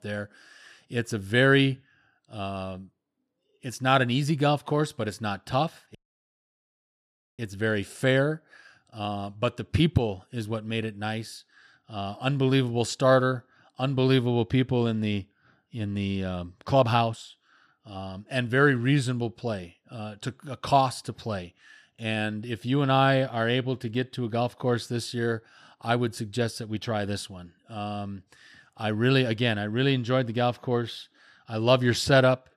there it's a very uh, it's not an easy golf course but it's not tough it's very fair uh, but the people is what made it nice uh, unbelievable starter unbelievable people in the in the uh, clubhouse, um, and very reasonable play uh, took a cost to play. And if you and I are able to get to a golf course this year, I would suggest that we try this one. Um, I really, again, I really enjoyed the golf course. I love your setup,